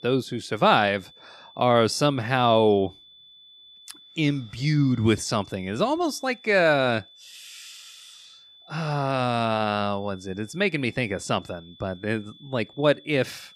those who survive are somehow imbued with something it's almost like a uh what's it it's making me think of something but it's like what if